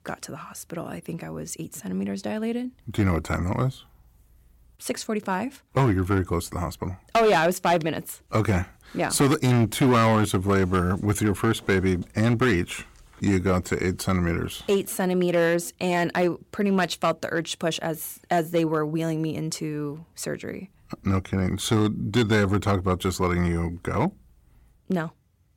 got to the hospital, I think I was eight centimeters dilated. Do you know what time that was? Six forty-five. Oh, you're very close to the hospital. Oh yeah, I was five minutes. Okay, yeah. So the, in two hours of labor with your first baby and breach, you got to eight centimeters. Eight centimeters, and I pretty much felt the urge to push as as they were wheeling me into surgery. No kidding. So did they ever talk about just letting you go? No,